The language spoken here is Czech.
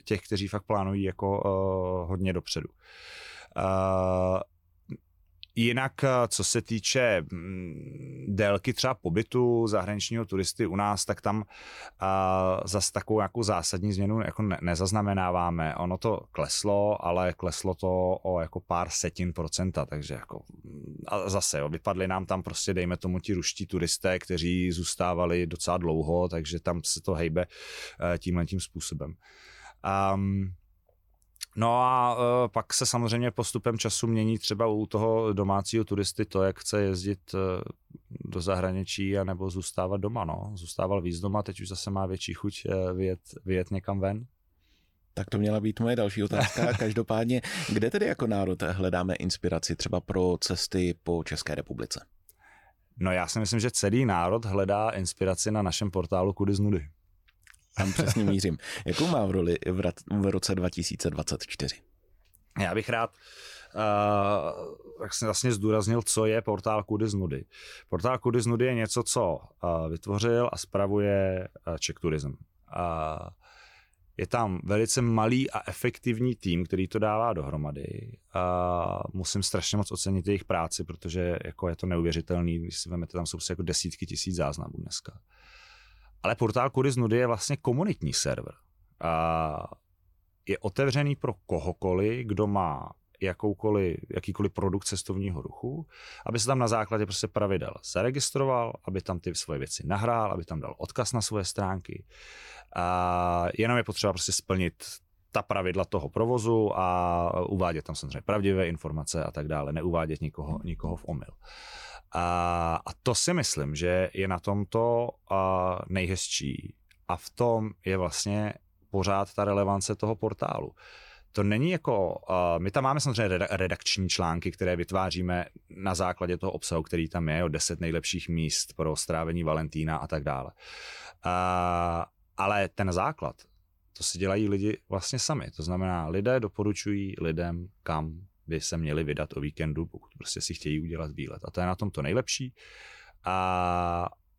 těch, kteří fakt plánují jako uh, hodně dopředu. Uh, Jinak, co se týče délky třeba pobytu zahraničního turisty u nás, tak tam uh, za takovou jako zásadní změnu jako ne- nezaznamenáváme. Ono to kleslo, ale kleslo to o jako pár setin procenta, takže jako. A zase vypadly vypadli nám tam prostě dejme tomu ti ruští turisté, kteří zůstávali docela dlouho, takže tam se to hejbe uh, tímhle tím způsobem. Um, No, a pak se samozřejmě postupem času mění třeba u toho domácího turisty to, jak chce jezdit do zahraničí a nebo zůstávat doma. No. Zůstával víc doma, teď už zase má větší chuť vyjet, vyjet někam ven. Tak to měla být moje další otázka. Každopádně, kde tedy jako národ hledáme inspiraci třeba pro cesty po České republice? No, já si myslím, že celý národ hledá inspiraci na našem portálu Kudy z Nudy tam přesně mířím. Jakou má v roli v roce 2024? Já bych rád uh, tak se vlastně zdůraznil, co je portál Kudy z Nudy. Portál Kudy z Nudy je něco, co uh, vytvořil a spravuje Ček uh, uh, Je tam velice malý a efektivní tým, který to dává dohromady a uh, musím strašně moc ocenit jejich práci, protože jako je to neuvěřitelný, když si tam jsou jako desítky tisíc záznamů dneska ale portál Kudy z nudy je vlastně komunitní server a je otevřený pro kohokoliv, kdo má jakýkoliv produkt cestovního ruchu, aby se tam na základě prostě pravidel zaregistroval, aby tam ty svoje věci nahrál, aby tam dal odkaz na svoje stránky. A jenom je potřeba prostě splnit ta pravidla toho provozu a uvádět tam samozřejmě pravdivé informace a tak dále, neuvádět nikoho, nikoho v omyl. A to si myslím, že je na tomto nejhezčí a v tom je vlastně pořád ta relevance toho portálu. To není jako, my tam máme samozřejmě redakční články, které vytváříme na základě toho obsahu, který tam je, o deset nejlepších míst pro strávení Valentína a tak dále. Ale ten základ, to si dělají lidi vlastně sami, to znamená, lidé doporučují lidem kam by se měli vydat o víkendu, pokud prostě si chtějí udělat výlet. A to je na tom to nejlepší. A,